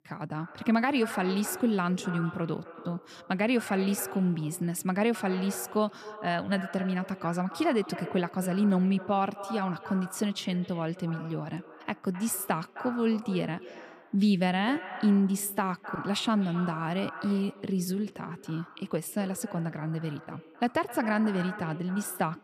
Perché magari io fallisco il lancio di un prodotto, magari io fallisco un business, magari io fallisco eh, una determinata cosa, ma chi l'ha detto che quella cosa lì non mi porti a una condizione cento volte migliore? Ecco, distacco vuol dire vivere. In distacco, lasciando andare i risultati. E questa è la seconda grande verità. La terza grande verità del